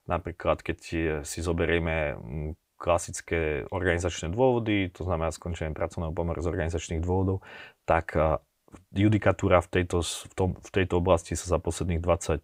napríklad keď si zoberieme klasické organizačné dôvody, to znamená skončenie pracovného pomeru z organizačných dôvodov, tak judikatúra v tejto, v, tom, v tejto, oblasti sa za posledných 20